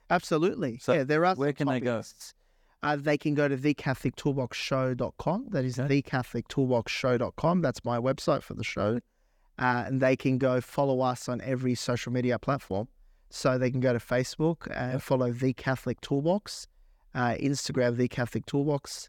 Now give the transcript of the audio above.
absolutely so yeah, there are where some can topics. they go uh, they can go to the Catholic catholictoolbox.com that is yeah. toolbox show.com that's my website for the show uh, and they can go follow us on every social media platform so they can go to Facebook and follow the Catholic Toolbox, uh, Instagram the Catholic Toolbox,